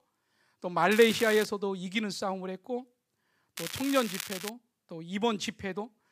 또 말레이시아에서도 이기는 싸움을 했고, 또 청년 집회도, 또 이번 집회도,